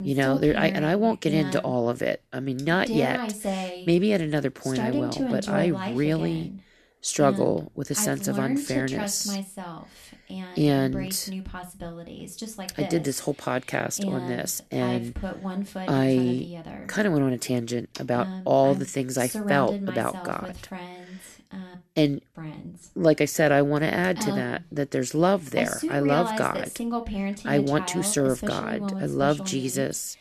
you know there I, and i won't get into all of it i mean not yet maybe at another point i will but i really struggle with a sense of unfairness and i did this whole podcast on this and i kind of went on a tangent about all the things i felt about god and like i said i want to add to that that there's love there i love god i want to serve god i love jesus